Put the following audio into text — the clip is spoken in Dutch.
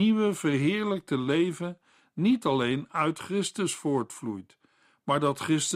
verheerlijkte leven niet alleen uit Christus voortvloeit... maar dat